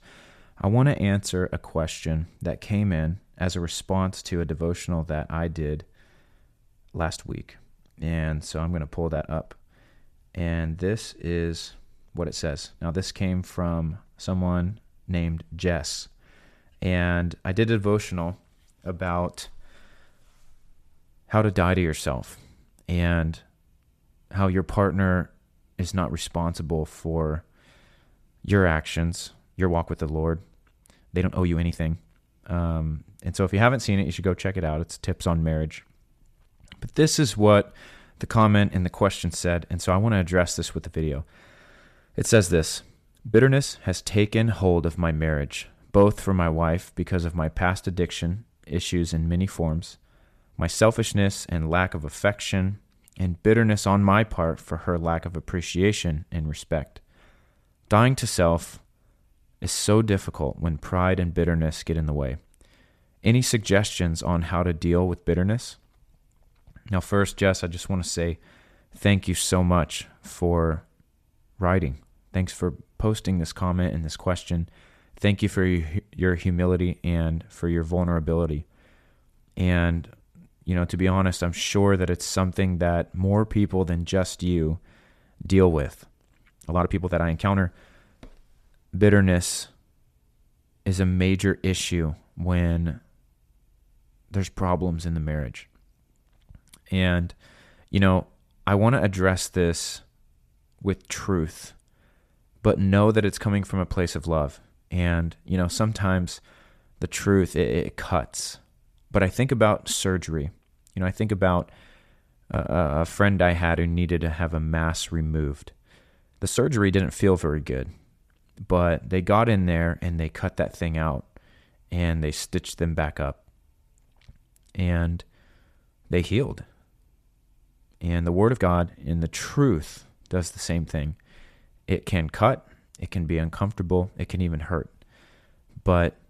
I want to answer a question that came in as a response to a devotional that I did last week. And so I'm going to pull that up, and this is what it says. Now, this came from someone named Jess. And I did a devotional about how to die to yourself, and how your partner is not responsible for your actions, your walk with the Lord. They don't owe you anything. Um, and so, if you haven't seen it, you should go check it out. It's Tips on Marriage. But this is what the comment and the question said. And so, I want to address this with the video. It says this Bitterness has taken hold of my marriage, both for my wife because of my past addiction issues in many forms, my selfishness and lack of affection. And bitterness on my part for her lack of appreciation and respect. Dying to self is so difficult when pride and bitterness get in the way. Any suggestions on how to deal with bitterness? Now, first, Jess, I just want to say thank you so much for writing. Thanks for posting this comment and this question. Thank you for your humility and for your vulnerability. And you know, to be honest, I'm sure that it's something that more people than just you deal with. A lot of people that I encounter, bitterness is a major issue when there's problems in the marriage. And, you know, I want to address this with truth, but know that it's coming from a place of love. And, you know, sometimes the truth, it, it cuts. But I think about surgery. You know, I think about a, a friend I had who needed to have a mass removed. The surgery didn't feel very good, but they got in there and they cut that thing out and they stitched them back up and they healed. And the Word of God in the truth does the same thing. It can cut, it can be uncomfortable, it can even hurt. But